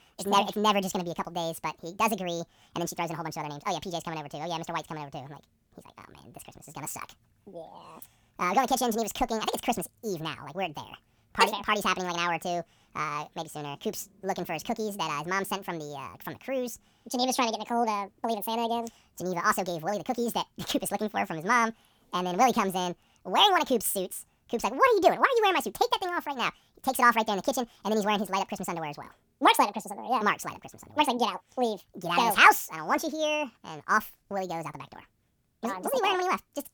She's it's hilarious. never. It's never just going to be a couple days." But he does agree. And then she throws in a whole bunch of other names. Oh yeah, PJ's coming over too. Oh yeah, Mister White's coming over too. I'm like, he's like, oh man, this Christmas is gonna suck. Yeah. Uh, we go in the kitchen. Geneva's cooking. I think it's Christmas Eve now. Like we're there. Party That's fair. party's happening in like an hour or two. Uh, maybe sooner. Coop's looking for his cookies that uh, his mom sent from the uh, from the cruise. Geneva's trying to get Nicole to believe in Santa again. Geneva also gave Willie the cookies that Coop is looking for from his mom. And then Willie comes in wearing one of Coop's suits. Coop's like, What are you doing? Why are you wearing my suit? Take that thing off right now. He takes it off right there in the kitchen. And then he's wearing his light up Christmas underwear as well. Mark's light up Christmas underwear, yeah. Mark's light up Christmas underwear. Mark's like, Get out, leave. Get out Go. of this house. I don't want you here. And off Willie goes out the back door. What was he no, like wearing that. when he left? just